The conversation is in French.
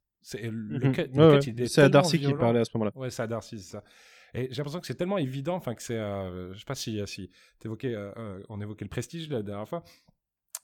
C'est, le mmh. quai, le ah quai, ouais. c'est à Darcy violent. qui parlait à ce moment-là. Ouais, c'est à Darcy, ça. Et j'ai l'impression que c'est tellement évident, enfin, que c'est. Euh, je sais pas si, si t'évoquais, euh, euh, on évoquait le prestige la dernière fois,